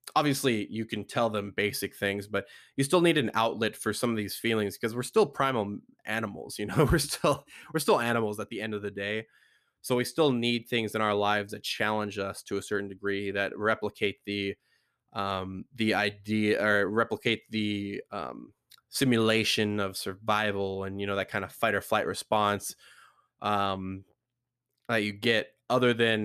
obviously, you can tell them basic things, but you still need an outlet for some of these feelings because we're still primal animals. You know, we're still we're still animals at the end of the day. So we still need things in our lives that challenge us to a certain degree that replicate the um, the idea or replicate the um, simulation of survival. And, you know, that kind of fight or flight response um, that you get other than,